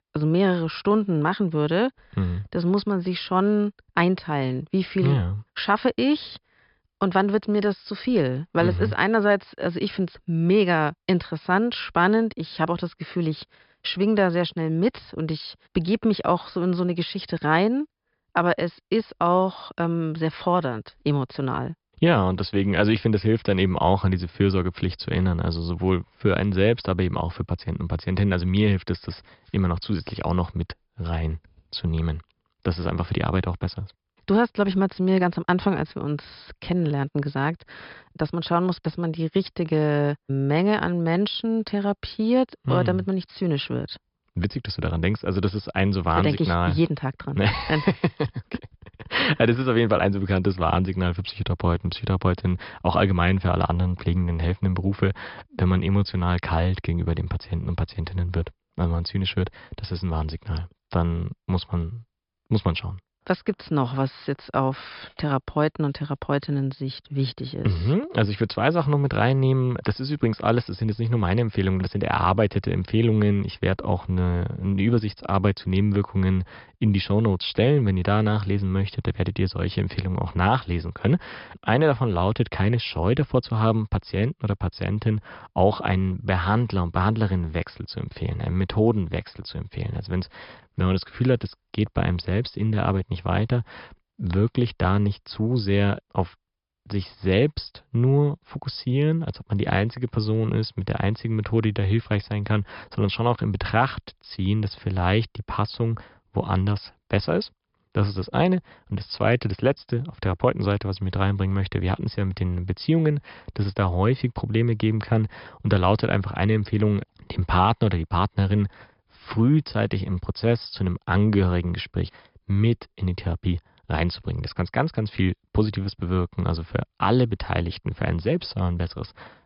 also mehrere Stunden machen würde, mhm. das muss man sich schon einteilen. Wie viel ja. schaffe ich? Und wann wird mir das zu viel? Weil mhm. es ist einerseits, also ich finde es mega interessant, spannend, ich habe auch das Gefühl, ich schwinge da sehr schnell mit und ich begebe mich auch so in so eine Geschichte rein, aber es ist auch ähm, sehr fordernd emotional. Ja, und deswegen, also ich finde, es hilft dann eben auch an diese Fürsorgepflicht zu erinnern, also sowohl für einen selbst, aber eben auch für Patienten und Patientinnen. Also mir hilft es, das immer noch zusätzlich auch noch mit reinzunehmen, dass es einfach für die Arbeit auch besser ist. Du hast, glaube ich, mal zu mir ganz am Anfang, als wir uns kennenlernten, gesagt, dass man schauen muss, dass man die richtige Menge an Menschen therapiert, hm. oder damit man nicht zynisch wird. Witzig, dass du daran denkst. Also das ist ein so Warnsignal. Denke ich jeden Tag dran. Nee. okay. ja, das ist auf jeden Fall ein so bekanntes Warnsignal für Psychotherapeuten, Psychotherapeutinnen, auch allgemein für alle anderen pflegenden, helfenden Berufe, wenn man emotional kalt gegenüber den Patienten und Patientinnen wird, wenn man zynisch wird. Das ist ein Warnsignal. Dann muss man muss man schauen. Was gibt es noch, was jetzt auf Therapeuten und Therapeutinnen Sicht wichtig ist? Mhm. Also ich würde zwei Sachen noch mit reinnehmen. Das ist übrigens alles, das sind jetzt nicht nur meine Empfehlungen, das sind erarbeitete Empfehlungen. Ich werde auch eine, eine Übersichtsarbeit zu Nebenwirkungen in die Shownotes stellen, wenn ihr da nachlesen möchtet, da werdet ihr solche Empfehlungen auch nachlesen können. Eine davon lautet, keine Scheu davor zu haben, Patienten oder Patientinnen auch einen Behandler- und Behandlerinnenwechsel zu empfehlen, einen Methodenwechsel zu empfehlen. Also wenn man das Gefühl hat, es geht bei einem selbst in der Arbeit nicht weiter, wirklich da nicht zu sehr auf sich selbst nur fokussieren, als ob man die einzige Person ist mit der einzigen Methode, die da hilfreich sein kann, sondern schon auch in Betracht ziehen, dass vielleicht die Passung, Woanders besser ist. Das ist das eine. Und das zweite, das letzte auf Therapeutenseite, was ich mit reinbringen möchte, wir hatten es ja mit den Beziehungen, dass es da häufig Probleme geben kann. Und da lautet einfach eine Empfehlung, den Partner oder die Partnerin frühzeitig im Prozess zu einem Gespräch mit in die Therapie reinzubringen. Das kann ganz, ganz viel Positives bewirken, also für alle Beteiligten, für einen selbst ein besseres.